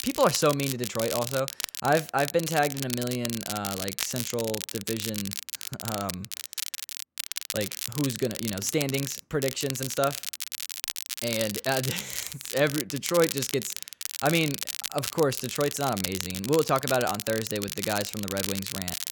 people are so mean to Detroit. Also, I've I've been tagged in a million uh, like Central Division, um, like who's gonna you know standings predictions and stuff, and uh, every Detroit just gets. I mean, of course, Detroit's not amazing, and we'll talk about it on Thursday with the guys from the Red Wings rant.